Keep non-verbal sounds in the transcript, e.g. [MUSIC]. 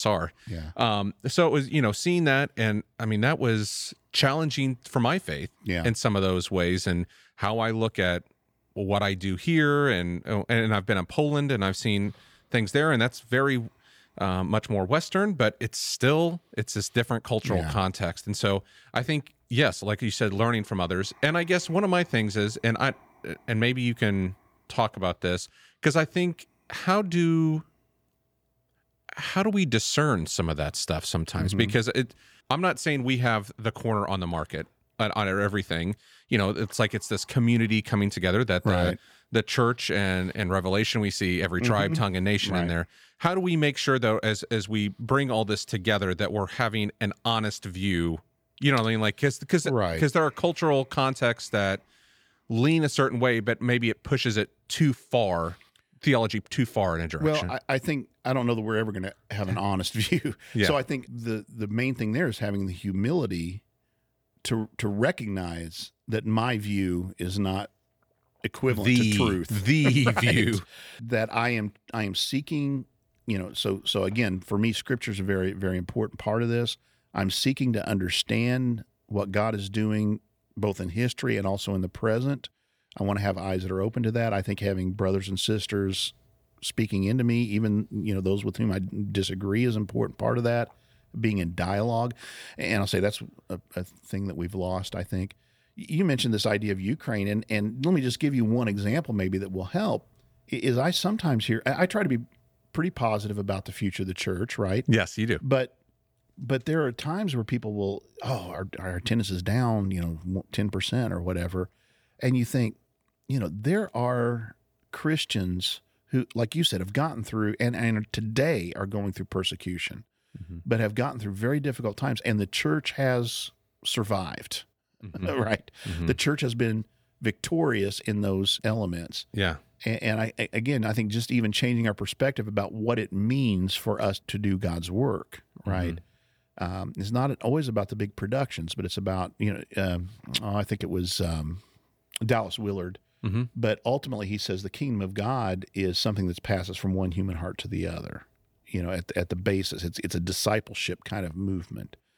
Yeah, um, so it was you know seeing that, and I mean that was challenging for my faith yeah. in some of those ways and how I look at what I do here and and I've been in Poland and I've seen things there and that's very uh, much more Western but it's still it's this different cultural yeah. context and so I think yes like you said learning from others and I guess one of my things is and I and maybe you can talk about this because I think how do how do we discern some of that stuff sometimes mm-hmm. because it I'm not saying we have the corner on the market. On everything, you know, it's like it's this community coming together that the, right. the church and and revelation we see every tribe mm-hmm. tongue and nation right. in there. How do we make sure though, as as we bring all this together, that we're having an honest view? You know what I mean? Like because because because right. there are cultural contexts that lean a certain way, but maybe it pushes it too far. Theology too far in a direction. Well, I, I think I don't know that we're ever going to have an honest view. [LAUGHS] yeah. So I think the the main thing there is having the humility. To, to recognize that my view is not equivalent the, to truth. The right? view that I am I am seeking, you know. So so again, for me, scripture is a very very important part of this. I'm seeking to understand what God is doing, both in history and also in the present. I want to have eyes that are open to that. I think having brothers and sisters speaking into me, even you know those with whom I disagree, is an important part of that being in dialogue and i'll say that's a, a thing that we've lost i think you mentioned this idea of ukraine and, and let me just give you one example maybe that will help is i sometimes hear i try to be pretty positive about the future of the church right yes you do but but there are times where people will oh our, our attendance is down you know 10% or whatever and you think you know there are christians who like you said have gotten through and and today are going through persecution Mm-hmm. But have gotten through very difficult times, and the church has survived, mm-hmm. right? Mm-hmm. The church has been victorious in those elements. Yeah. And I again, I think just even changing our perspective about what it means for us to do God's work, mm-hmm. right? Um, it's not always about the big productions, but it's about, you know, uh, oh, I think it was um, Dallas Willard. Mm-hmm. But ultimately, he says the kingdom of God is something that passes from one human heart to the other. You know, at, at the basis, it's, it's a discipleship kind of movement